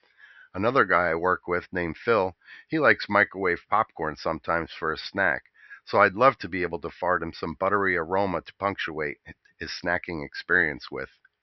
another guy i work with named phil he likes microwave popcorn sometimes for a snack so, I'd love to be able to fart him some buttery aroma to punctuate his snacking experience with.